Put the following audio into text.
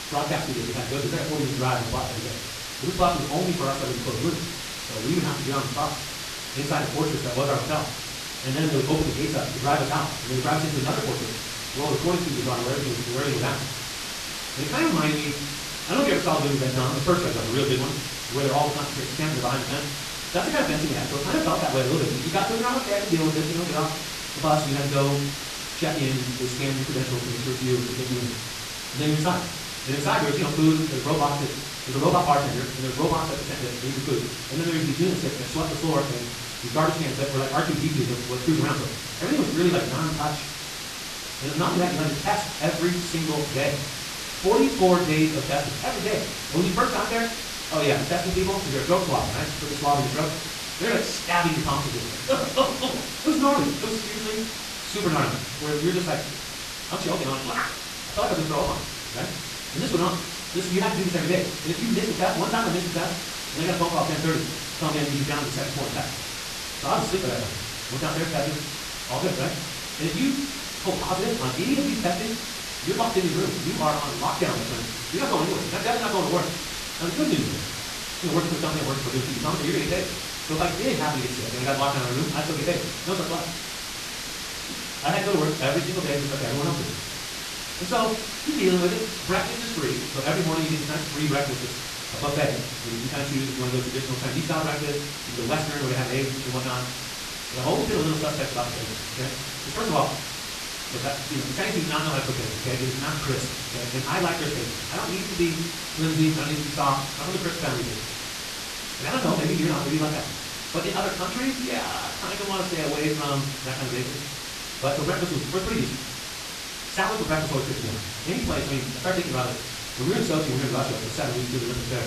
broadcast studios we had to go to. It was like a 40 minute drive on a bus every day. Well, this bus was only for us that were in the closed loop. So we would have to get on this bus inside the fortress that was our hotel. And then they would open the gates up to drive us out and they would drive us into another fortress. Where all the recording studios are where everything was where everything was at. And it kind of reminded me, I don't know if you ever saw the movie Red Dawn, the first Red Dawn, the real good one, where they're all in the concentration camp and they're behind the fence. That's the kind of fencing they had. So it kind of felt that way a little bit. You you got to it and you're like, okay, I can deal with this, you know, get off the bus and you had to go check in and they scan your credentials to make sure it's you and to get you in. And then you're inside. And inside there's, you know, food and there's robots that there's a robot bartender, and there's robots that pretend that made your food. And then there was these units that that swept the floor and these garbage cans that were like R2 D2s that would cruise around. So everything was really like non-touch. And not only that, you had to test every single day. Forty-four days of testing every day. And when you first got there. Oh yeah, the testing people cuz they were throat swabbing, right? Putting the swab in your throat. They're like stabbing your tonsils with it. Like ugh, oh uh, oh. Uh. It was gnarly. It was seriously super gnar nar. Where you're just like I'm choking. I'm like Wah. I felt like I was going to throw up on them, right? And this went on. This you had to do this every day. And if you missed a test, one time I missed the test, and I got a phone call at 10:30 telling me I need to get down to the second floor and test. So I was asleep by that time. I went downstairs, tested, all good, right? And if you pull a positive on any of these testing, you're locked in your room. You are on lockdown, my friend. You're not going anywhere. You're not definitely not going to work. Now the good news is, you know, working for the company I'm working for doing TV commentary, you're going to get paid. So if I did happen to get sick and I got locked down in my room, I'd still get paid. No such luck. I had to go to work every single day, just like everyone else did. And so you're dealing with it. Breakfast is free. So every morning you get this nice free breakfast that's a buffet. And you can kind of choose if you want to go traditional Chinese style breakfast. You can go western where they have eggs and, and whatnot. But I've always been a little suspect about the bacon, okay? Because first of all, look I, you know the chinese do not know how to cook bacon okay it is not crisp okay and i like crisp bacon i don't need it to be flimsy i don't need it to be soft i'm from the crisp family of bacon and i don't know maybe you're not maybe you like that but in other countries yeah I kind of want to stay away from that kind of bacon but so breakfast was, was pretty decent salad for breakfast always trips me out any place i mean i started thinking about it, like when we were in Sochi and we were in Russia for seven weeks doing the Olympics there,